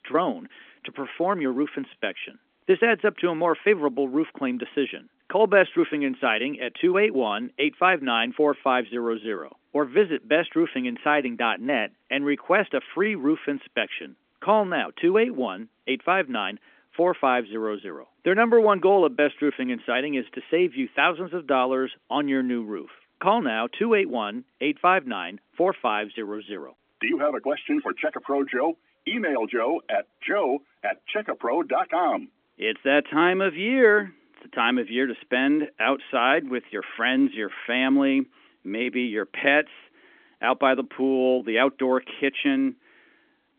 drone to perform your roof inspection. This adds up to a more favorable roof claim decision call best roofing & siding at 281-859-4500 or visit bestroofingandsiding.net and request a free roof inspection call now 281-859-4500 their number one goal at best roofing & siding is to save you thousands of dollars on your new roof call now 281-859-4500 do you have a question for check pro joe email joe at joe at checkapro.com it's that time of year it's the time of year to spend outside with your friends, your family, maybe your pets, out by the pool, the outdoor kitchen,